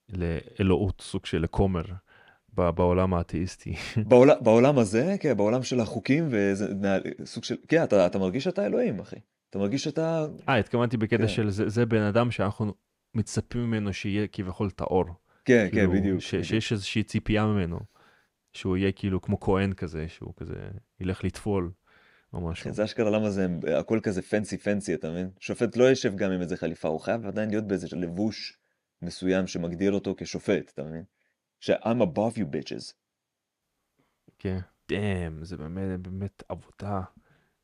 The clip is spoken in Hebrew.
לאלוהות, ל... סוג של כומר בעולם האתאיסטי. בעול... בעולם הזה, כן, בעולם של החוקים, וזה מה... סוג של, כן, אתה, אתה מרגיש שאתה אלוהים, אחי. אתה מרגיש שאתה... אה, התכוונתי בקטע כן. של זה בן אדם שאנחנו מצפים ממנו שיהיה כביכול טהור. כן, כן, כאילו, בדיוק, ש... בדיוק. שיש איזושהי ציפייה ממנו, שהוא יהיה כאילו כמו כהן כזה, שהוא כזה ילך לטפול. זה אשכרה למה זה הכל כזה פנסי פנסי אתה מבין שופט לא יושב גם עם איזה חליפה הוא חייב ועדיין להיות באיזה לבוש מסוים שמגדיר אותו כשופט אתה מבין ש-I'm above you bitches. כן. Okay. דאם זה באמת באמת אבותה